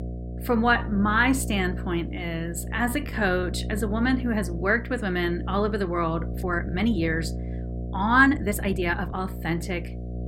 from what my standpoint is as a coach, as a woman who has worked with women all over the world for many years on this idea of authentic,